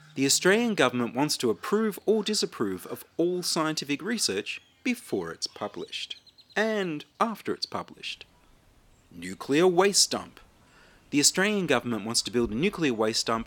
The Australian government wants to approve or disapprove of all scientific research before it's published and after it's published. Nuclear waste dump. The Australian government wants to build a nuclear waste dump